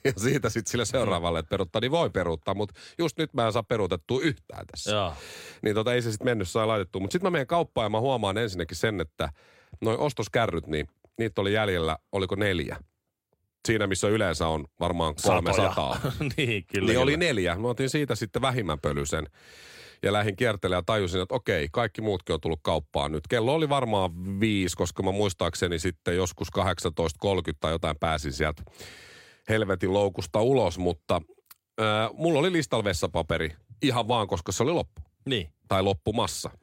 Ja siitä sitten sille seuraavalle, että peruuttaa, niin voi peruuttaa, mutta just nyt mä en saa peruutettua yhtään tässä. Joo. Niin tota, ei se sitten mennyt, saa laitettua. Mutta sitten mä menen kauppaan ja mä huomaan ensinnäkin sen, että noin ostoskärryt, niin niitä oli jäljellä, oliko neljä siinä, missä yleensä on varmaan kolme sataa. niin, oli neljä. Mä otin siitä sitten vähimmän pölysen. Ja lähin kiertelemään ja tajusin, että okei, kaikki muutkin on tullut kauppaan nyt. Kello oli varmaan viisi, koska mä muistaakseni sitten joskus 18.30 tai jotain pääsin sieltä helvetin loukusta ulos. Mutta ää, mulla oli listalla vessapaperi ihan vaan, koska se oli loppu. Niin. Tai loppumassa.